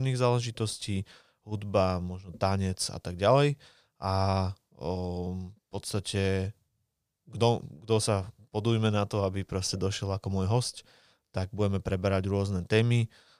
záležitostí, hudba, možno tanec a tak ďalej. A v podstate kto sa podujme na to, aby proste došiel ako môj host, tak budeme preberať rôzne témy,